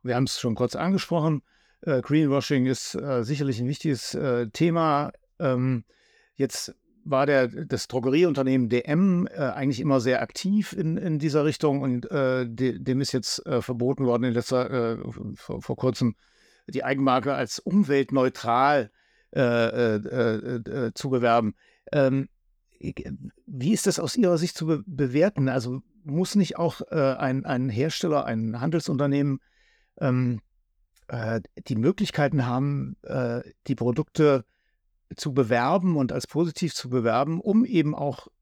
Wir haben es schon kurz angesprochen. Äh, Greenwashing ist äh, sicherlich ein wichtiges äh, Thema. Ähm, jetzt war der, das Drogerieunternehmen DM äh, eigentlich immer sehr aktiv in, in dieser Richtung und äh, dem ist jetzt äh, verboten worden, in letzter, äh, vor, vor kurzem die Eigenmarke als umweltneutral äh, äh, äh, zu bewerben. Ähm, wie ist das aus Ihrer Sicht zu be- bewerten? Also muss nicht auch äh, ein, ein Hersteller, ein Handelsunternehmen ähm, äh, die Möglichkeiten haben, äh, die Produkte... Zu bewerben und als positiv zu bewerben, um eben auch